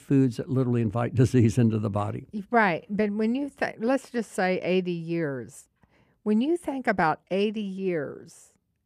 foods that literally invite disease into the body right but when you th- let's just say 80 years when you think about 80 years